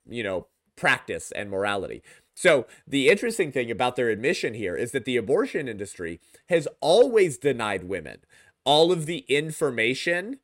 you know, practice and morality. So, the interesting thing about their admission here is that the abortion industry has always denied women all of the information